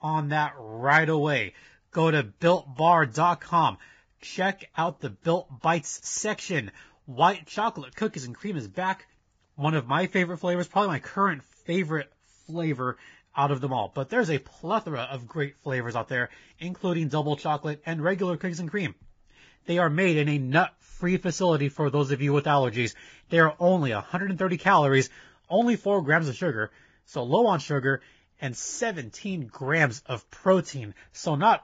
on that right away. Go to BuiltBar.com, check out the Built Bites section. White chocolate cookies and cream is back. One of my favorite flavors, probably my current favorite flavor out of them all. But there's a plethora of great flavors out there, including double chocolate and regular cookies and cream. They are made in a nut free facility for those of you with allergies. They are only 130 calories, only four grams of sugar, so low on sugar, and 17 grams of protein. So not